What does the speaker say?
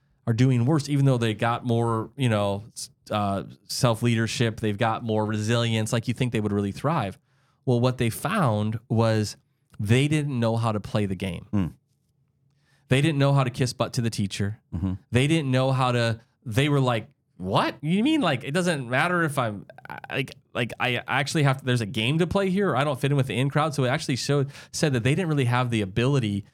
are doing worse even though they got more, you know, uh self-leadership, they've got more resilience like you think they would really thrive." Well, what they found was they didn't know how to play the game. Mm. They didn't know how to kiss butt to the teacher. Mm-hmm. They didn't know how to. They were like, "What? You mean like it doesn't matter if I'm, like, like I actually have to there's a game to play here. Or I don't fit in with the in crowd. So it actually showed said that they didn't really have the ability